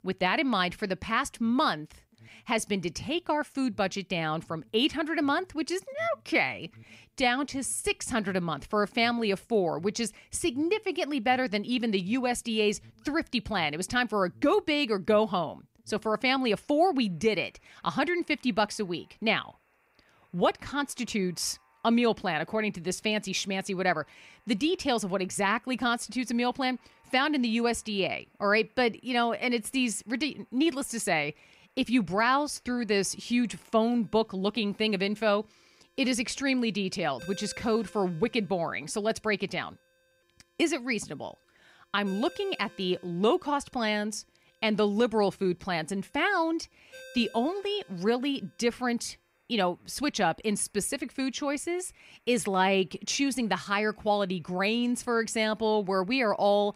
with that in mind for the past month, Has been to take our food budget down from 800 a month, which is okay, down to 600 a month for a family of four, which is significantly better than even the USDA's thrifty plan. It was time for a go big or go home. So for a family of four, we did it. 150 bucks a week. Now, what constitutes a meal plan according to this fancy schmancy whatever? The details of what exactly constitutes a meal plan found in the USDA. All right, but you know, and it's these, needless to say, if you browse through this huge phone book looking thing of info, it is extremely detailed, which is code for wicked boring. So let's break it down. Is it reasonable? I'm looking at the low cost plans and the liberal food plans and found the only really different. You know, switch up in specific food choices is like choosing the higher quality grains, for example, where we are all